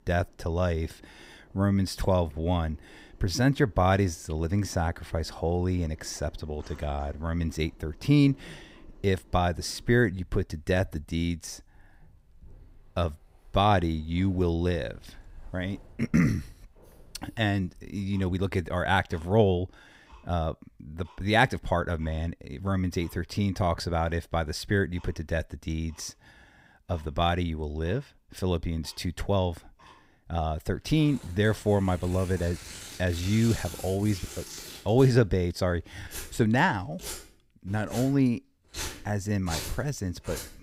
death to life. Romans 12 1 present your bodies as a living sacrifice holy and acceptable to God. Romans 8:13 if by the spirit you put to death the deeds of body you will live, right And you know we look at our active role, uh, the, the active part of man Romans 8:13 talks about if by the spirit you put to death the deeds of the body you will live Philippians 2:12 uh 13 therefore my beloved as, as you have always uh, always obeyed sorry so now not only as in my presence but